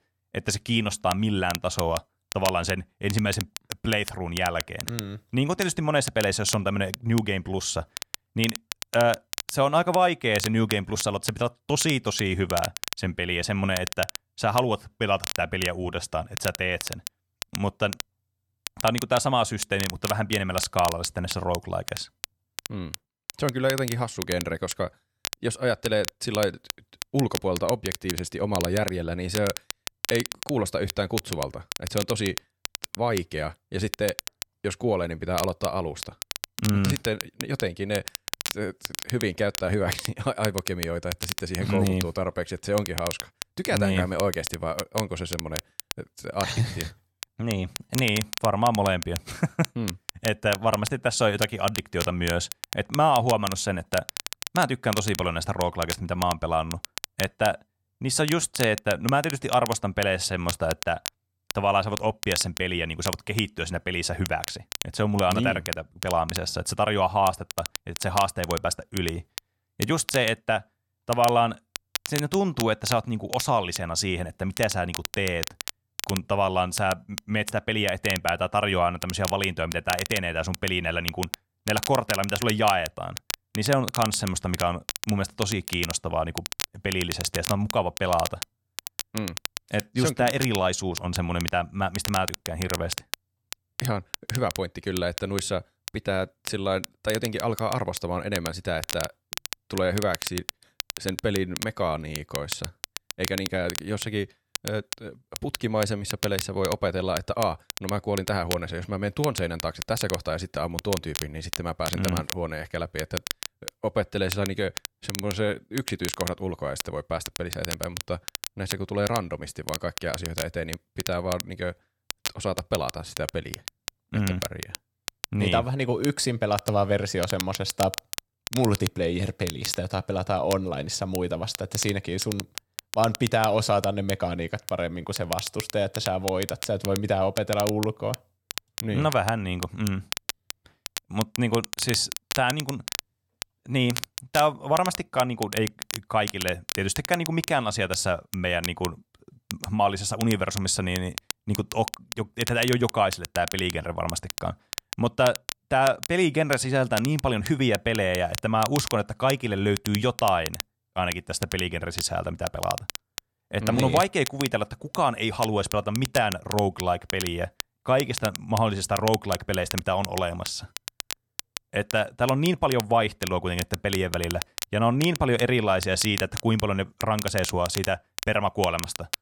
että se kiinnostaa millään tasoa tavallaan sen ensimmäisen playthroughn jälkeen. Mm. Niin kuin tietysti monessa peleissä, jos on tämmöinen New Game Plussa, niin äh, se on aika vaikea se New Game plus se pitää olla tosi, tosi hyvää sen peli, ja semmoinen, että sä haluat pelata tää peliä uudestaan, että sä teet sen. Mutta tää on niinku tää sama systeemi, mutta vähän pienemmällä skaalalla sitten näissä roguelikeissa. Mm. Se on kyllä jotenkin hassu genre, koska jos ajattelee sillä lailla, ulkopuolelta objektiivisesti omalla järjellä, niin se ei kuulosta yhtään kutsuvalta. Että se on tosi vaikea Ja sitten, jos kuolee, niin pitää aloittaa alusta. Mm. Sitten jotenkin ne hyvin käyttää hyväksi aivokemioita, että sitten siihen kouluttuu niin. tarpeeksi, että se onkin hauska. Tykätäänkö niin. me oikeasti vai onko se semmoinen se addiktio? niin. niin, varmaan molempia. Mm. että varmasti tässä on jotakin addiktiota myös. Et mä oon huomannut sen, että mä tykkään tosi paljon näistä rooklaikeista, mitä mä oon pelannut. Että niissä on just se, että no mä tietysti arvostan peleissä semmoista, että tavallaan sä voit oppia sen peliä, niin kuin sä voit kehittyä siinä pelissä hyväksi. Että se on mulle aina niin. tärkeää pelaamisessa, että se tarjoaa haastetta, että se haaste ei voi päästä yli. Ja just se, että tavallaan se tuntuu, että sä oot niin kuin osallisena siihen, että mitä sä niin kuin teet, kun tavallaan sä meet sitä peliä eteenpäin, tai tarjoaa aina tämmöisiä valintoja, mitä tämä etenee tää sun peli näillä, niin kuin, näillä korteilla, mitä sulle jaetaan niin se on myös semmoista, mikä on mun mielestä tosi kiinnostavaa niin pelillisesti, ja se on mukava pelata. Mm. Et just tämä k- erilaisuus on semmoinen, mitä mä, mistä mä tykkään hirveästi. Ihan hyvä pointti kyllä, että nuissa pitää sillä tai jotenkin alkaa arvostamaan enemmän sitä, että tulee hyväksi sen pelin mekaaniikoissa, eikä niinkään jossakin putkimaisemmissa peleissä voi opetella, että a, ah, no mä kuolin tähän huoneeseen, jos mä menen tuon seinän taakse tässä kohtaa ja sitten aamun ah, tuon tyypin, niin sitten mä pääsen mm. tämän huoneen ehkä läpi, että opettelee sellaisia niin yksityiskohdat ulkoa ja sitten voi päästä pelissä eteenpäin, mutta näissä kun tulee randomisti vaan kaikkia asioita eteen, niin pitää vaan niin osata pelata sitä peliä. Mm. Tämä niin. niin, on vähän niin kuin yksin pelattava versio semmoisesta multiplayer-pelistä, jota pelataan onlineissa muita vasta, että siinäkin sun vaan pitää osata ne mekaniikat paremmin kuin se vastustaja, että sä voitat. Sä et voi mitään opetella ulkoa. Niin. No vähän niin kuin. Mm. Mutta siis tämä niin kuin, siis, tää niin kuin niin, tämä varmastikaan niin kuin, ei kaikille, tietystikään, niin kuin mikään asia tässä meidän niin maallisessa universumissa, niin, niin, niin, niin, että tämä ei ole jokaiselle tämä peligenre varmastikaan. Mutta tämä peligenre sisältää niin paljon hyviä pelejä, että mä uskon, että kaikille löytyy jotain, ainakin tästä peligenre sisältä, mitä pelata. Että niin. mun on vaikea kuvitella, että kukaan ei haluaisi pelata mitään roguelike-peliä, kaikista mahdollisista roguelike-peleistä, mitä on olemassa että täällä on niin paljon vaihtelua kuitenkin että pelien välillä, ja ne on niin paljon erilaisia siitä, että kuinka paljon ne rankaisee sua siitä permakuolemasta,